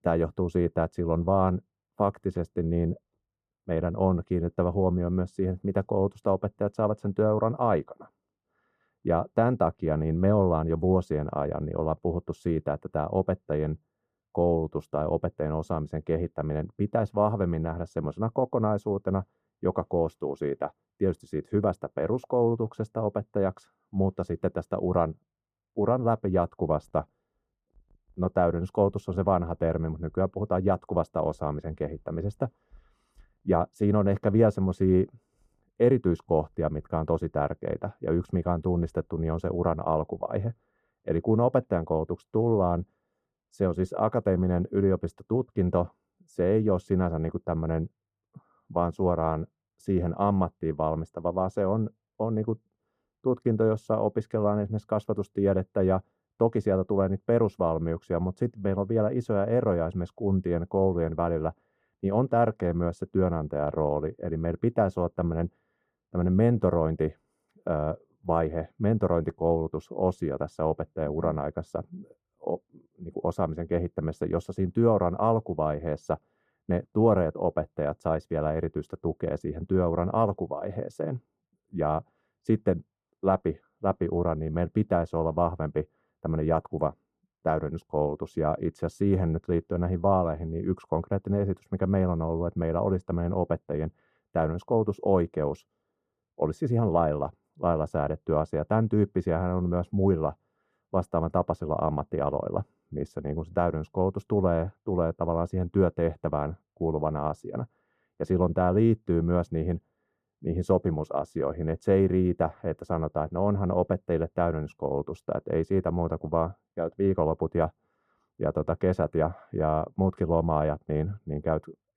tämä johtuu siitä, että silloin vaan faktisesti niin meidän on kiinnittävä huomio myös siihen, että mitä koulutusta opettajat saavat sen työuran aikana. Ja tämän takia niin me ollaan jo vuosien ajan niin ollaan puhuttu siitä, että tämä opettajien koulutus tai opettajien osaamisen kehittäminen pitäisi vahvemmin nähdä sellaisena kokonaisuutena, joka koostuu siitä tietysti siitä hyvästä peruskoulutuksesta opettajaksi, mutta sitten tästä uran, uran läpi jatkuvasta. No täydennyskoulutus on se vanha termi, mutta nykyään puhutaan jatkuvasta osaamisen kehittämisestä. Ja siinä on ehkä vielä semmoisia erityiskohtia, mitkä on tosi tärkeitä. Ja yksi, mikä on tunnistettu, niin on se uran alkuvaihe. Eli kun opettajan koulutuksi tullaan, se on siis akateeminen yliopistotutkinto. Se ei ole sinänsä niin tämmöinen vaan suoraan siihen ammattiin valmistava, vaan se on, on niin kuin tutkinto, jossa opiskellaan esimerkiksi kasvatustiedettä ja toki sieltä tulee niitä perusvalmiuksia, mutta sitten meillä on vielä isoja eroja esimerkiksi kuntien, koulujen välillä, niin on tärkeä myös se työnantajan rooli. Eli meillä pitäisi olla tämmöinen tämmöinen mentorointikoulutus mentorointikoulutusosio tässä opettajan uran aikassa, niin kuin osaamisen kehittämisessä, jossa siinä työuran alkuvaiheessa ne tuoreet opettajat saisivat vielä erityistä tukea siihen työuran alkuvaiheeseen. Ja sitten läpi, läpi uran niin meidän pitäisi olla vahvempi tämmöinen jatkuva täydennyskoulutus. Ja itse asiassa siihen nyt liittyen näihin vaaleihin, niin yksi konkreettinen esitys, mikä meillä on ollut, että meillä olisi tämmöinen opettajien täydennyskoulutusoikeus olisi siis ihan lailla, lailla säädetty asia. Tämän tyyppisiä hän on myös muilla vastaavan tapaisilla ammattialoilla, missä niin se täydennyskoulutus tulee, tulee tavallaan siihen työtehtävään kuuluvana asiana. Ja silloin tämä liittyy myös niihin, niihin sopimusasioihin, että se ei riitä, että sanotaan, että no onhan opettajille täydennyskoulutusta, että ei siitä muuta kuin vaan käyt viikonloput ja, ja tota kesät ja, ja, muutkin lomaajat, niin, niin käyt